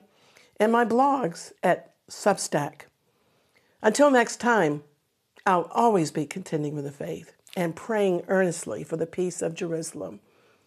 and my blogs at Substack. Until next time, I'll always be contending with the faith and praying earnestly for the peace of Jerusalem.